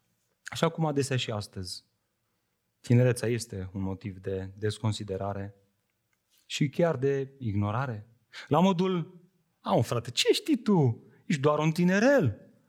așa cum adesea și astăzi. Tinerița este un motiv de desconsiderare și chiar de ignorare. La modul. A, un frate, ce știi tu? Ești doar un tinerel.